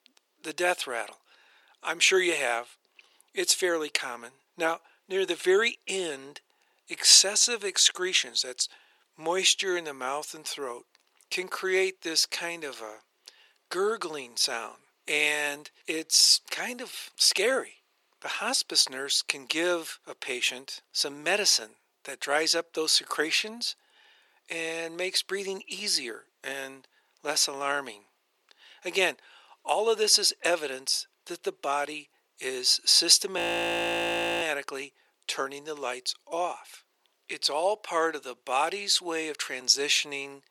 the death rattle i'm sure you have it's fairly common now near the very end Excessive excretions, that's moisture in the mouth and throat, can create this kind of a gurgling sound, and it's kind of scary. The hospice nurse can give a patient some medicine that dries up those secretions and makes breathing easier and less alarming. Again, all of this is evidence that the body is systematically turning the lights off. It's all part of the body's way of transitioning